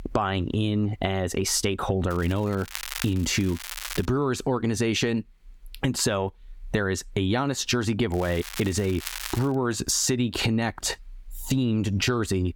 buying in as a stakeholder and owner into the Brewers organization, and so there is a Giannis jersey giveaway. It is a Brewers City Connect themed jersey,